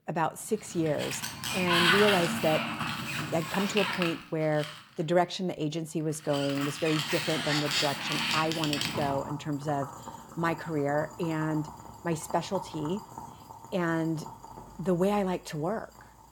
about six years and realized that I'd come to a point where the direction the agency was going was very different than the direction I wanted to go in terms of my career and my specialty and the way I like to work,